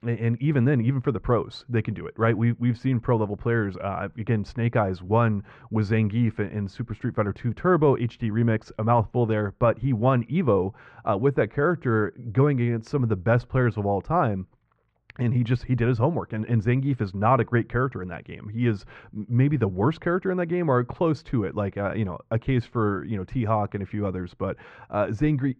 and even then, even for the pros, they can do it, right? We, we've seen pro level players. Uh, again, Snake Eyes won with Zangief in Super Street Fighter 2 Turbo HD Remix, a mouthful there, but he won Evo uh, with that character going against some of the best players of all time. And he just he did his homework and, and Zangief is not a great character in that game. He is maybe the worst character in that game or close to it. Like uh, you know a case for you know T Hawk and a few others, but